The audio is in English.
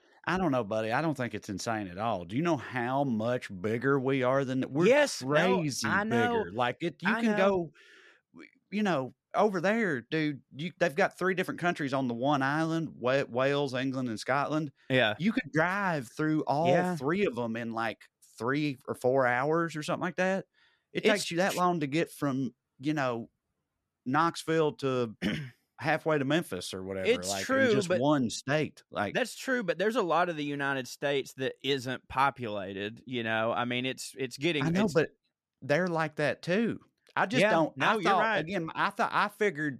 I don't know, buddy. I don't think it's insane at all. Do you know how much bigger we are than We're yes, crazy no, I bigger. Know. Like it, you I can know. go. You know, over there, dude. You, they've got three different countries on the one island: Wales, England, and Scotland. Yeah, you could drive through all yeah. three of them in like three or four hours or something like that. It it's, takes you that long to get from you know. Knoxville to halfway to Memphis or whatever. It's like, true, just one state like that's true. But there's a lot of the United States that isn't populated. You know, I mean, it's it's getting. I know, but they're like that too. I just yeah, don't. know you're right. Again, I thought I figured